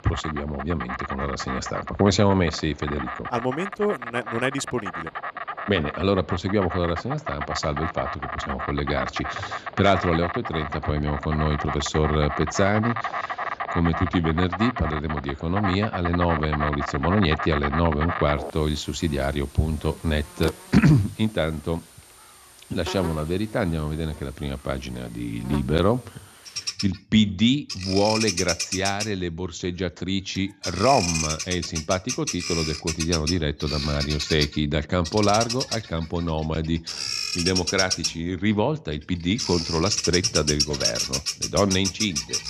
proseguiamo ovviamente con la rassegna stampa. Come siamo messi Federico? Al momento non è, non è disponibile. Bene, allora proseguiamo con la rassegna stampa salvo il fatto che possiamo collegarci. Peraltro alle 8.30 poi abbiamo con noi il professor Pezzani, come tutti i venerdì parleremo di economia, alle 9 Maurizio Bonognetti, alle 9.15 il sussidiario.net. Intanto lasciamo la verità, andiamo a vedere anche la prima pagina di Libero. Il PD vuole graziare le borseggiatrici rom, è il simpatico titolo del quotidiano diretto da Mario Sechi, dal campo largo al campo nomadi. I democratici in rivolta, il PD contro la stretta del governo. Le donne incinte,